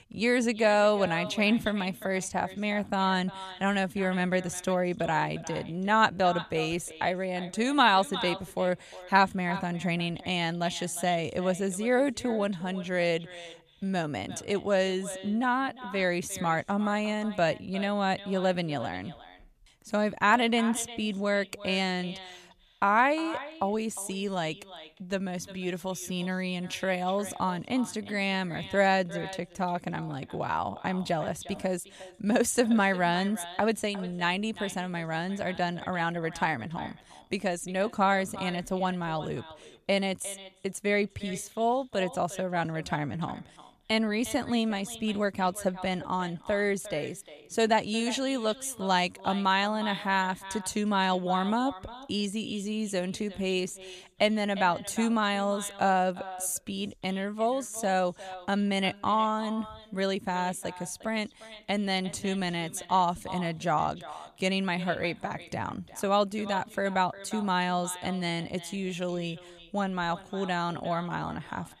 years ago, when I trained for my first half marathon, I don't know if you remember the story, but I did not build a base. I ran two miles a day before half marathon training. And let's just say it was a zero to 100 moment. It was not very smart on my end, but you know what, you live and you learn. So I've added in speed work and I always see like the most beautiful scenery and trails on Instagram or Threads or TikTok and I'm like, "Wow, I'm jealous because most of my runs, I would say 90% of my runs are done around a retirement home because no cars and it's a 1-mile loop and it's it's very peaceful, but it's also around a retirement home. And recently, my speed workouts have been on Thursdays. So that usually looks like a mile and a half to two mile warm up, easy, easy zone two pace, and then about two miles of speed intervals. So a minute on. Really fast, like a sprint, and then two minutes off in a jog, getting my heart rate back down. So I'll do that for about two miles, and then it's usually one mile cool down or a mile and a half